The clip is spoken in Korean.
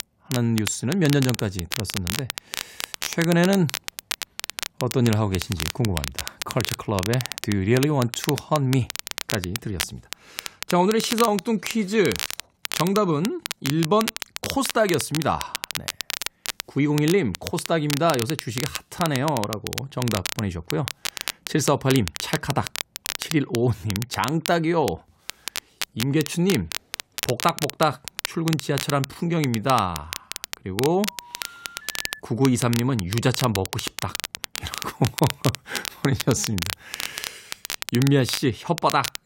하는 뉴스는 몇년 전까지 들었었는데 최근에는 어떤 일을 하고 계신지 궁금합니다. 컬처 클럽의 Do you really want to hunt me. 까지 들려 렸습니다 자, 오늘의 시사 엉뚱 퀴즈 정답은 1번 코스닥이었습니다. 네. 9201님, 코스닥입니다. 요새 주식이 핫하네요. 라고 정답 보내셨고요. 7458님, 찰카닥. 7155님, 장딱이요. 임계추님, 복닥복닥. 출근 지하철 한 풍경입니다. 그리고 9923님은 유자차 먹고 싶다. 이라고 보내셨습니다. 윤미아씨, 혓바닥.